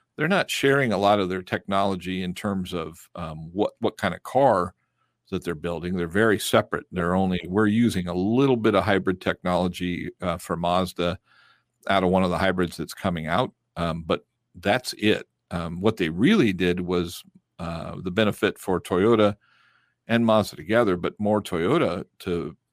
they're not sharing a lot of their technology in terms of um, what what kind of car that they're building. They're very separate. They're only we're using a little bit of hybrid technology uh, for Mazda out of one of the hybrids that's coming out um, but that's it um, what they really did was uh, the benefit for toyota and mazda together but more toyota to